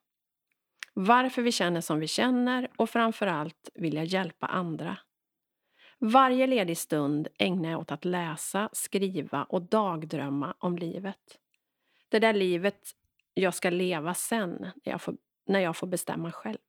Varför vi känner som vi känner och framförallt vill jag hjälpa andra. Varje ledig stund ägnar jag åt att läsa, skriva och dagdrömma om livet. Det där livet jag ska leva sen, när jag får, när jag får bestämma